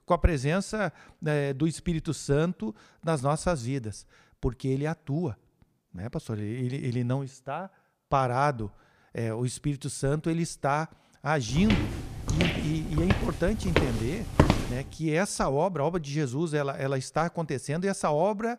com a presença né, do Espírito Santo nas nossas vidas, porque Ele atua, né, Pastor? Ele, ele não está parado. É, o Espírito Santo Ele está agindo e, e, e é importante entender, né, que essa obra, a obra de Jesus, ela, ela está acontecendo e essa obra